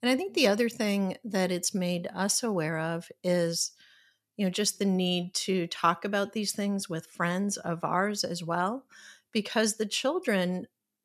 i think the other thing that it's made us aware of is you know just the need to talk about these things with friends of ours as well because the children